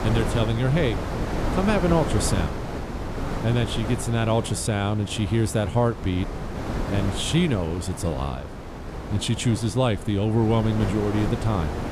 And they're telling her, hey, come have an ultrasound. And then she gets in that ultrasound and she hears that heartbeat and she knows it's alive. And she chooses life the overwhelming majority of the time.